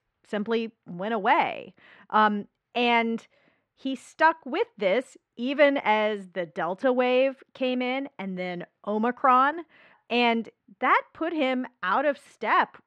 simply went away um, and he stuck with this even as the Delta wave came in and then Omicron. And that put him out of step